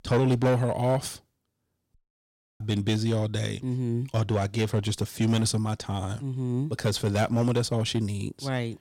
totally blow her off I've been busy all day? Mm-hmm. Or do I give her just a few minutes of my time mm-hmm. because for that moment that's all she needs? Right.